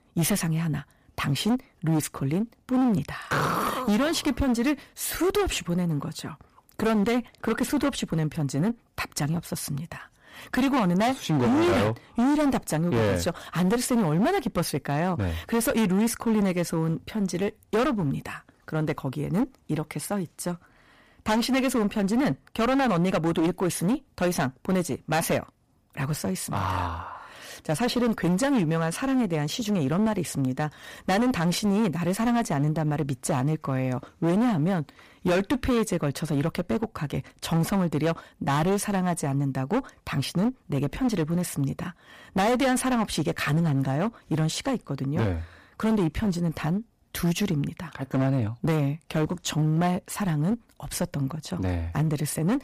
이 세상에 하나, 당신 루이스 콜린 뿐입니다. 크으. 이런 식의 편지를 수도 없이 보내는 거죠. 그런데 그렇게 수도 없이 보낸 편지는 답장이 없었습니다. 그리고 어느 날 유일한 유일한 답장이 오게 됐죠. 예. 안데르센이 얼마나 기뻤을까요? 네. 그래서 이 루이스 콜린에게서 온 편지를 열어봅니다. 그런데 거기에는 이렇게 써 있죠. 당신에게서 온 편지는 결혼한 언니가 모두 읽고 있으니 더 이상 보내지 마세요라고 써 있습니다 아... 자 사실은 굉장히 유명한 사랑에 대한 시중에 이런 말이 있습니다 나는 당신이 나를 사랑하지 않는다는 말을 믿지 않을 거예요 왜냐하면 (12페이지에) 걸쳐서 이렇게 빼곡하게 정성을 들여 나를 사랑하지 않는다고 당신은 내게 편지를 보냈습니다 나에 대한 사랑 없이 이게 가능한가요 이런 시가 있거든요 네. 그런데 이 편지는 단두 줄입니다. 깔끔하네요. 네, 결국 정말 사랑은 없었던 거죠. 네. 안드레센은